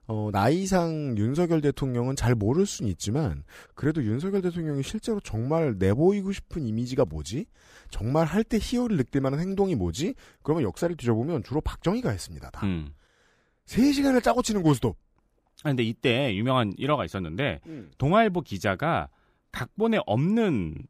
어, 나이상 윤석열 대통령은 잘 모를 수는 있지만, 그래도 윤석열 대통령이 실제로 정말 내보이고 싶은 이미지가 뭐지? 정말 할때 희열을 느낄 만한 행동이 뭐지? 그러면 역사를 뒤져보면 주로 박정희가 했습니다, 다. 음. 3시간을 짜고 치는 고수도! 아 근데 이때 유명한 일화가 있었는데 음. 동아일보 기자가 각본에 없는